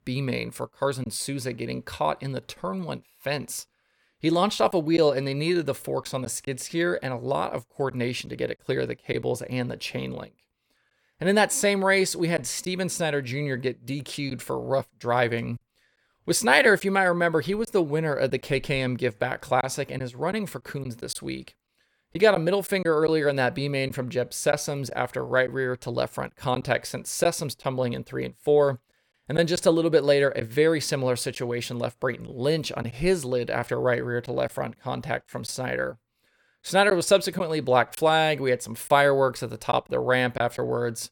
b main for carson souza getting caught in the turn one fence he launched off a wheel, and they needed the forks on the skid skier and a lot of coordination to get it clear of the cables and the chain link. And in that same race, we had Steven Snyder Jr. get DQ'd for rough driving. With Snyder, if you might remember, he was the winner of the KKM Give Back Classic and is running for Coons this week. He got a middle finger earlier in that B main from Jeb Sessoms after right rear to left front contact since Sessoms tumbling in three and four and then just a little bit later a very similar situation left brayton lynch on his lid after right rear to left front contact from snyder snyder was subsequently black flag we had some fireworks at the top of the ramp afterwards